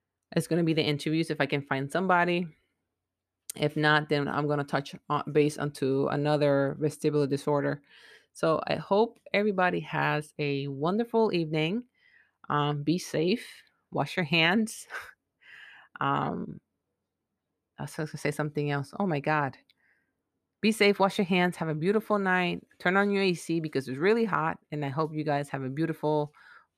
it's gonna be the interviews if I can find somebody. If not, then I'm gonna touch on, base onto another vestibular disorder. So I hope everybody has a wonderful evening. Um, be safe, wash your hands. um, I was going to say something else. Oh my God! Be safe, wash your hands. Have a beautiful night. Turn on your AC because it's really hot. And I hope you guys have a beautiful